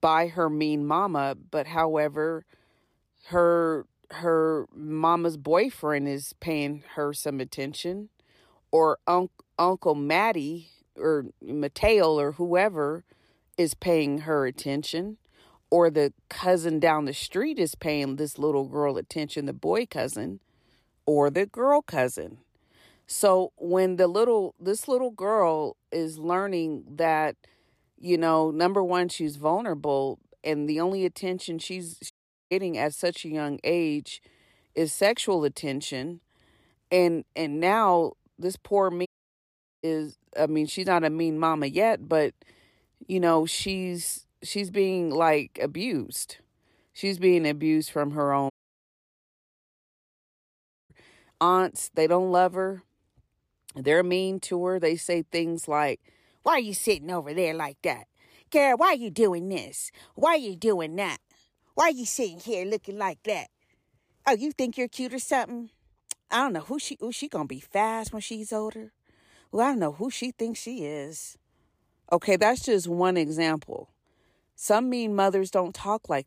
by her mean mama but however her her mama's boyfriend is paying her some attention or unc- uncle matty or mateo or whoever is paying her attention or the cousin down the street is paying this little girl attention the boy cousin or the girl cousin so when the little this little girl is learning that you know number one she's vulnerable and the only attention she's getting at such a young age is sexual attention and and now this poor mean is I mean she's not a mean mama yet but you know she's she's being like abused she's being abused from her own aunts they don't love her they're mean to her. They say things like, "Why are you sitting over there like that, girl? Why are you doing this? Why are you doing that? Why are you sitting here looking like that? Oh, you think you're cute or something? I don't know who she who she gonna be fast when she's older. Well, I don't know who she thinks she is. Okay, that's just one example. Some mean mothers don't talk